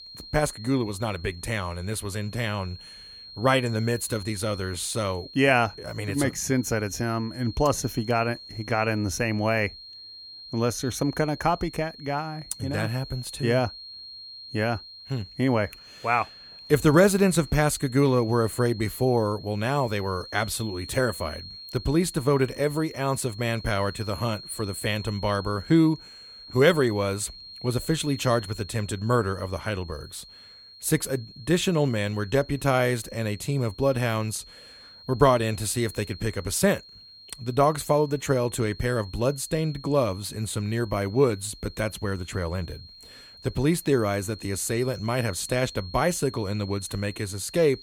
Pascagoula was not a big town and this was in town right in the midst of these others. So, yeah, I mean, it makes a, sense that it's him. And plus, if he got it, he got it in the same way, unless there's some kind of copycat guy you and know? that happens too. Yeah. Yeah. Hmm. Anyway. Wow. If the residents of Pascagoula were afraid before, well, now they were absolutely terrified. The police devoted every ounce of manpower to the hunt for the phantom barber who, whoever he was, was officially charged with attempted murder of the Heidelbergs. Six additional men were deputized and a team of bloodhounds were brought in to see if they could pick up a scent. The dogs followed the trail to a pair of blood-stained gloves in some nearby woods, but that's where the trail ended. The police theorized that the assailant might have stashed a bicycle in the woods to make his escape,